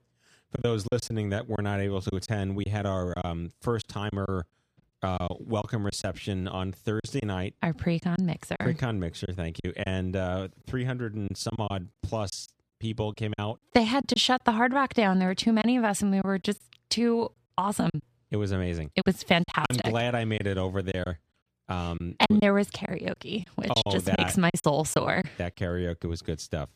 For those listening that were not able to attend, we had our um, first timer. Uh, welcome reception on Thursday night. Our pre-con mixer. Pre-con mixer. Thank you. And uh, three hundred and some odd plus people came out. They had to shut the Hard Rock down. There were too many of us, and we were just too awesome. It was amazing. It was fantastic. I'm glad I made it over there. Um, and was, there was karaoke, which oh, just that, makes my soul sore. That karaoke was good stuff.